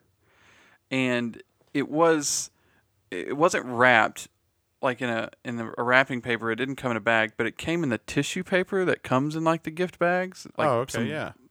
and it was. It wasn't wrapped, like in a in a wrapping paper. It didn't come in a bag, but it came in the tissue paper that comes in like the gift bags. Like oh, okay, some,